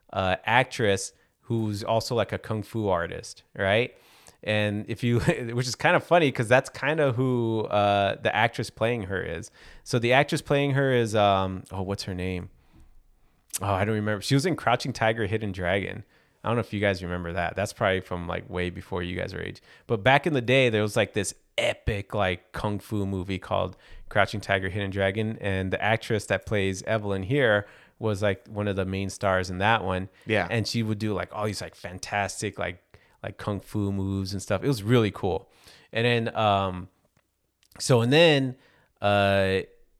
uh, actress who's also like a kung fu artist, right? And if you, which is kind of funny because that's kind of who uh, the actress playing her is. So the actress playing her is, um, oh, what's her name? Oh, I don't remember. She was in Crouching Tiger Hidden Dragon. I don't know if you guys remember that. That's probably from like way before you guys were age. But back in the day, there was like this epic like kung fu movie called crouching tiger hidden dragon and the actress that plays evelyn here was like one of the main stars in that one yeah and she would do like all these like fantastic like like kung fu moves and stuff it was really cool and then um so and then